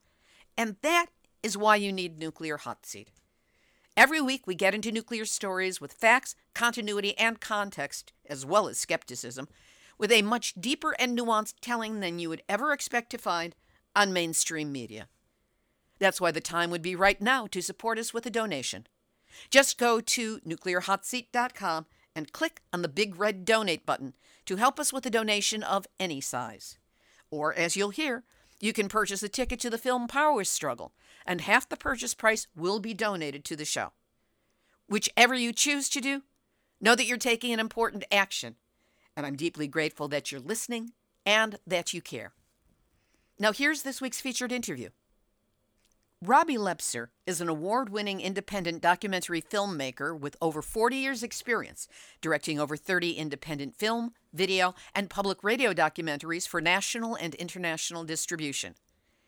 And that is why you need nuclear hot seat. Every week, we get into nuclear stories with facts, continuity, and context, as well as skepticism, with a much deeper and nuanced telling than you would ever expect to find on mainstream media. That's why the time would be right now to support us with a donation. Just go to nuclearhotseat.com and click on the big red donate button to help us with a donation of any size. Or, as you'll hear, you can purchase a ticket to the film Power Struggle, and half the purchase price will be donated to the show. Whichever you choose to do, know that you're taking an important action, and I'm deeply grateful that you're listening and that you care. Now, here's this week's featured interview. Robbie Lepser is an award winning independent documentary filmmaker with over 40 years' experience, directing over 30 independent film, video, and public radio documentaries for national and international distribution.